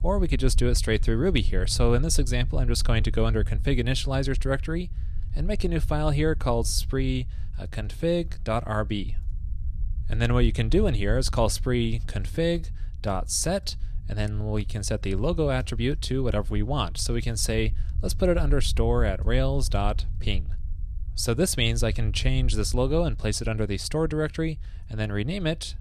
or we could just do it straight through Ruby here. So in this example, I'm just going to go under config initializers directory and make a new file here called spree config.rb. And then what you can do in here is call spree config and then we can set the logo attribute to whatever we want. So we can say let's put it under store at rails.ping. So this means I can change this logo and place it under the store directory, and then rename it